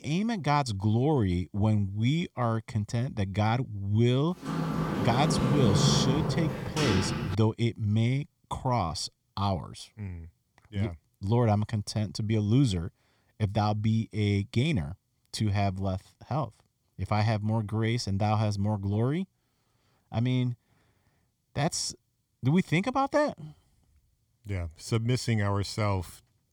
aim at God's glory when we are content that God will God's will should take place, though it may cross ours. Mm, yeah. Lord, I'm content to be a loser if thou be a gainer to have less health. If I have more grace and thou has more glory, I mean that's do we think about that? Yeah. Submissing